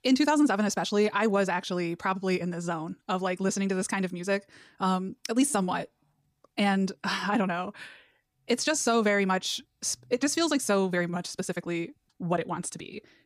in 2007 especially i was actually probably in this zone of like listening to this kind of music um at least somewhat and uh, i don't know it's just so very much sp- it just feels like so very much specifically what it wants to be